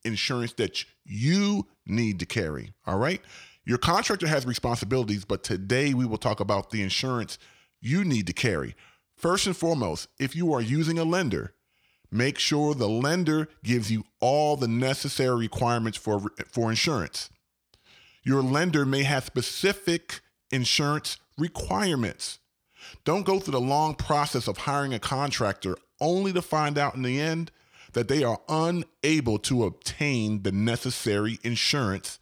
insurance that you need to carry. All right. Your contractor has responsibilities, but today we will talk about the insurance you need to carry. First and foremost, if you are using a lender, make sure the lender gives you all the necessary requirements for, for insurance. Your lender may have specific insurance requirements. Don't go through the long process of hiring a contractor only to find out in the end that they are unable to obtain the necessary insurance